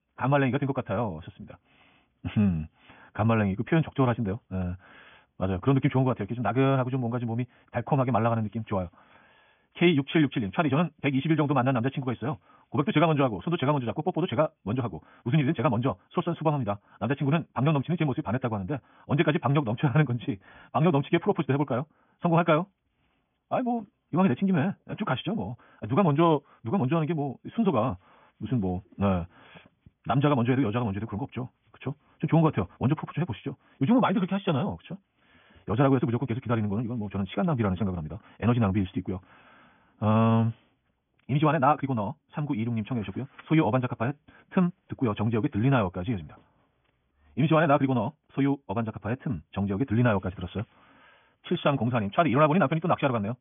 간말랭이가 된것 같아요. 좋습니다 간말랭이 음, 그 표현 적절하신데요. 에. 맞아요. 그런 느낌 좋은 것 같아요. 이렇게 좀나근하고좀 뭔가 좀 몸이 달콤하게 말라가는 느낌 좋아요. K6767님. 차디 저는 120일 정도 만난 남자 친구가 있어요. 고백도 제가 먼저 하고, 손도 제가 먼저 잡고, 뽀뽀도 제가 먼저 하고, 무슨 일이든 제가 먼저 솔선수범합니다. 남자 친구는 박력 넘치는 제 모습이 반했다고 하는데 언제까지 박력 넘쳐야 하는 건지 박력 넘치게 프로포즈도 해 볼까요? 성공할까요? 아이 뭐 이왕에 내친 김에 쭉 가시죠 뭐 누가 먼저 누가 먼저 하는 게뭐 순서가 무슨 뭐 네. 남자가 먼저 해도 여자가 먼저 해도 그런 거 없죠 그렇죠 좀 좋은 것 같아요 먼저 프로포즈 해 보시죠 요즘은 많이들 그렇게 하시잖아요 그렇죠 여자라고 해서 무조건 계속 기다리는 거는 이건 뭐 저는 시간 낭비라는 생각을 합니다 에너지 낭비일 수도 있고요. 음... 임시완의 나 그리고 너 3926님 청해 주셨고요. 소유 어반자카파의 틈 듣고요. 정재혁의 들리나요까지 이어집니다. 임시완의 나 그리고 너 소유 어반자카파의 틈정재혁의 들리나요까지 들었어요. 7304님. 차디 일어나 보니 남편이 또 낚시하러 갔네요.